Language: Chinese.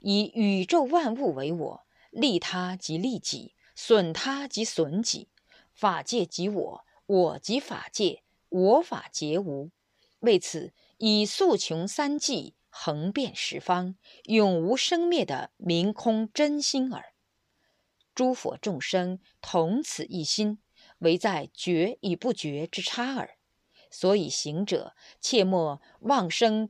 以宇宙万物为我，利他即利己，损他即损己。法界即我，我即法界，我法皆无。为此以素穷三计，横遍十方，永无生灭的明空真心耳。诸佛众生同此一心，唯在觉与不觉之差耳。所以行者切莫妄生